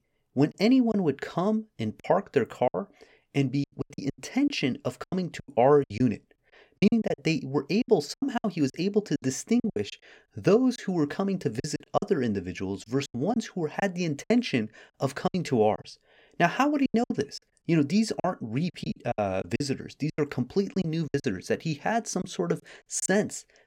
when anyone would come and park their car. And be with the intention of coming to our unit. Meaning that they were able, somehow he was able to distinguish those who were coming to visit other individuals versus ones who had the intention of coming to ours. Now, how would he know this? You know, these aren't repeat uh, visitors, these are completely new visitors, that he had some sort of sense